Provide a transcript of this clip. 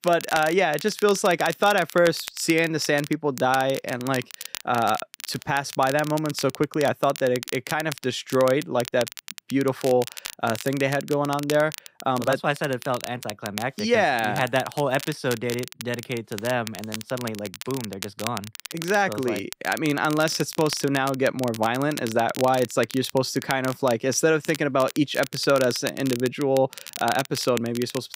but uh, yeah, it just feels like I thought at first seeing the sand people die and like uh, to pass by that moment so quickly, I thought that it, it kind of destroyed like that beautiful uh, thing they had going on there. Um, well, that's but, why I said it felt anticlimactic. Yeah. You had that whole episode de- dedicated to them and then suddenly, like, boom, they're just gone. Exactly. So like, I mean unless it's supposed to now get more violent is that why it's like you're supposed to kind of like instead of thinking about each episode as an individual uh, episode, maybe you're supposed